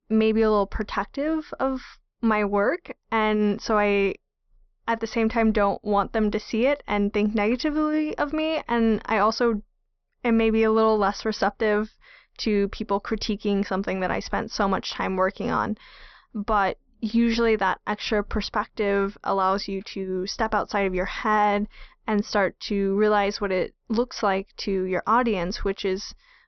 maybe a little protective of my work. And so, I at the same time don't want them to see it and think negatively of me. And I also am maybe a little less receptive to people critiquing something that I spent so much time working on. But usually, that extra perspective allows you to step outside of your head and start to realize what it looks like to your audience which is